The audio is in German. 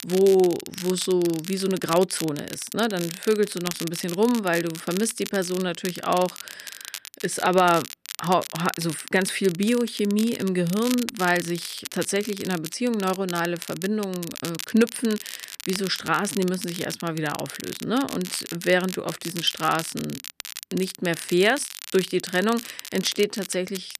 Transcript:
wo wo so wie so eine Grauzone ist. Ne? Dann vögelst du noch so ein bisschen rum, weil du vermisst die Person natürlich auch. Ist aber also ganz viel Biochemie im Gehirn, weil sich tatsächlich in der Beziehung neuronale Verbindungen äh, knüpfen, wie so Straßen, die müssen sich erstmal wieder auflösen. Ne? Und während du auf diesen Straßen nicht mehr fährst durch die Trennung, entsteht tatsächlich